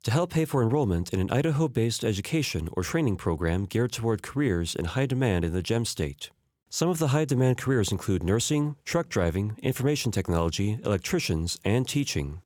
to help pay for enrollment in an Idaho based education or training program geared toward careers in high demand in the GEM state. Some of the high demand careers include nursing, truck driving, information technology, electricians, and teaching.